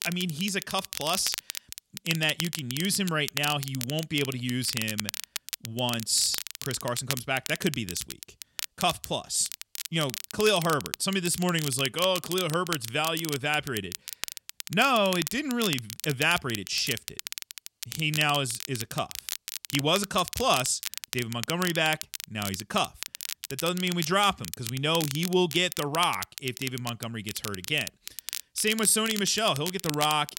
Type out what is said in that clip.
I mean he's a cuff plus in that you can use him right now. He won't be able to use him once Chris Carson comes back. That could be this week. Cuff plus. You know, Khalil Herbert. Somebody this morning was like, "Oh, Khalil Herbert's value evaporated." No, it didn't really evaporate, it shifted. He now is is a cuff. He was a cuff plus. David Montgomery back. Now he's a cuff. That doesn't mean we drop him because we know he will get the rock if David Montgomery gets hurt again. Same with Sony Michelle. He'll get the rock